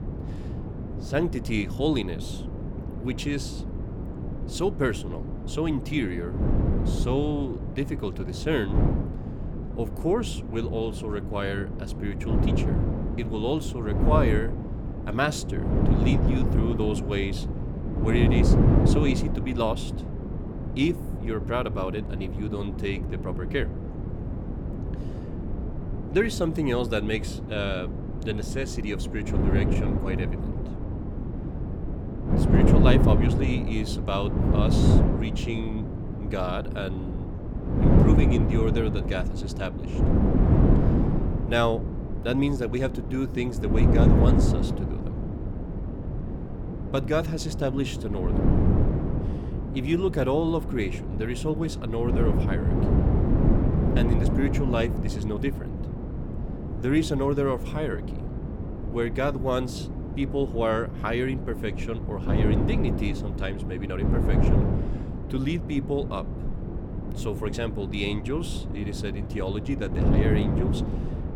Sanctity, holiness, which is so personal, so interior, so difficult to discern, of course, will also require a spiritual teacher. It will also require a master to lead you through those ways where it is so easy to be lost if you're proud about it and if you don't take the proper care. There is something else that makes uh, the necessity of spiritual direction quite evident. The spiritual life obviously is about us reaching God and improving in the order that God has established. Now, that means that we have to do things the way God wants us to do them. But God has established an order. If you look at all of creation, there is always an order of hierarchy. And in the spiritual life, this is no different. There is an order of hierarchy where God wants people who are higher in perfection or higher in dignity, sometimes maybe not in perfection, to lead people up. So, for example, the angels, it is said in theology that the higher angels